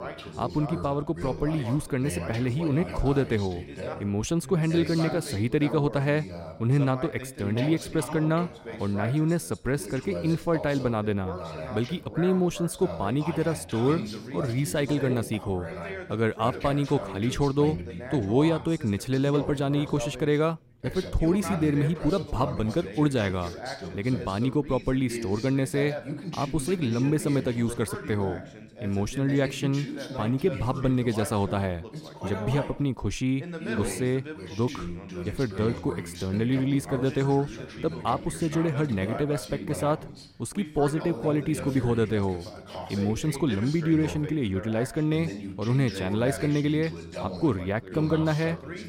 आप उनकी पावर को प्रॉपरली यूज करने से पहले ही उन्हें खो देते हो इमोशंस को हैंडल करने का सही तरीका होता है उन्हें ना तो एक्सटर्नली एक्सप्रेस करना और ना ही उन्हें सप्रेस करके इनफर्टाइल बना देना बल्कि अपने इमोशंस को पानी की तरह स्टोर और रिसाइकिल करना सीखो अगर आप पानी को खाली छोड़ दो तो वो या तो एक निचले लेवल पर जाने की कोशिश करेगा या फिर थोड़ी सी देर में ही पूरा भाप बनकर उड़ जाएगा लेकिन पानी को प्रॉपरली स्टोर करने से आप उसे एक लंबे समय तक यूज कर सकते हो इमोशनल रिएक्शन पानी के भाप बनने के जैसा होता है जब भी आप अपनी खुशी गुस्से दुख या फिर दर्द को एक्सटर्नली रिलीज कर देते हो तब आप उससे जुड़े हर नेगेटिव एस्पेक्ट के साथ उसकी पॉजिटिव क्वालिटीज को भी खो देते हो इमोशंस को लंबी ड्यूरेशन के लिए यूटिलाइज करने और उन्हें चैनलाइज करने के लिए आपको रिएक्ट कम करना है